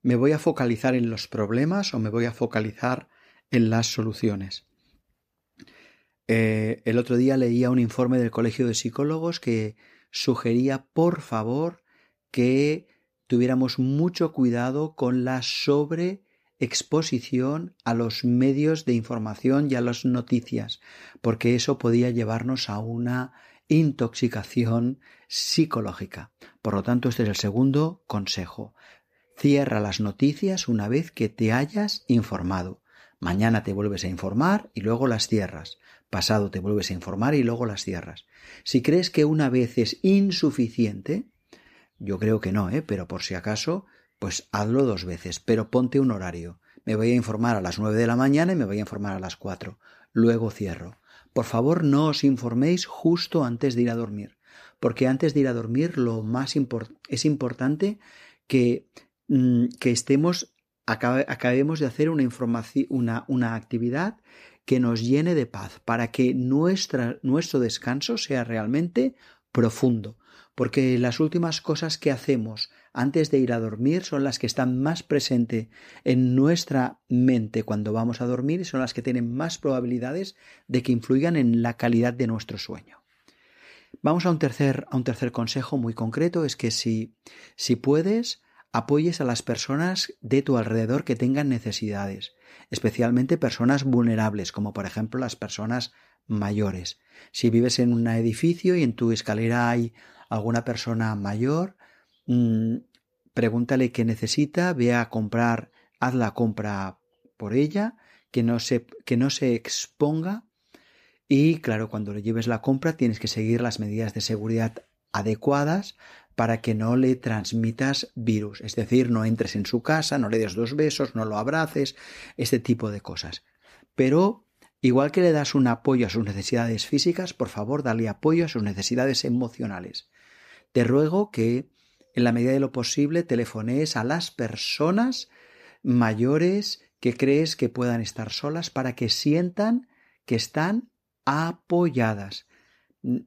¿Me voy a focalizar en los problemas o me voy a focalizar en las soluciones? Eh, el otro día leía un informe del Colegio de Psicólogos que sugería, por favor, que tuviéramos mucho cuidado con la sobreexposición a los medios de información y a las noticias, porque eso podía llevarnos a una intoxicación psicológica. Por lo tanto, este es el segundo consejo. Cierra las noticias una vez que te hayas informado. Mañana te vuelves a informar y luego las cierras. Pasado te vuelves a informar y luego las cierras. Si crees que una vez es insuficiente, yo creo que no, ¿eh? pero por si acaso, pues hazlo dos veces, pero ponte un horario. Me voy a informar a las 9 de la mañana y me voy a informar a las 4. Luego cierro. Por favor, no os informéis justo antes de ir a dormir. Porque antes de ir a dormir, lo más import- es importante que que estemos, acabemos de hacer una, informaci- una, una actividad que nos llene de paz para que nuestra, nuestro descanso sea realmente profundo. Porque las últimas cosas que hacemos antes de ir a dormir son las que están más presentes en nuestra mente cuando vamos a dormir y son las que tienen más probabilidades de que influyan en la calidad de nuestro sueño. Vamos a un tercer, a un tercer consejo muy concreto, es que si, si puedes... Apoyes a las personas de tu alrededor que tengan necesidades, especialmente personas vulnerables, como por ejemplo las personas mayores. Si vives en un edificio y en tu escalera hay alguna persona mayor, mmm, pregúntale qué necesita, ve a comprar, haz la compra por ella, que no, se, que no se exponga. Y claro, cuando le lleves la compra, tienes que seguir las medidas de seguridad adecuadas para que no le transmitas virus, es decir, no entres en su casa, no le des dos besos, no lo abraces, este tipo de cosas. Pero igual que le das un apoyo a sus necesidades físicas, por favor, dale apoyo a sus necesidades emocionales. Te ruego que, en la medida de lo posible, telefonees a las personas mayores que crees que puedan estar solas para que sientan que están apoyadas.